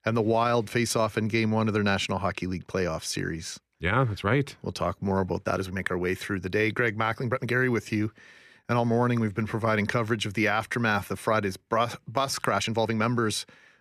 and the Wild face off in Game One of their National Hockey League playoff series. Yeah, that's right. We'll talk more about that as we make our way through the day. Greg Mackling, Brett McGarry, with you. And all morning we've been providing coverage of the aftermath of Friday's bus crash involving members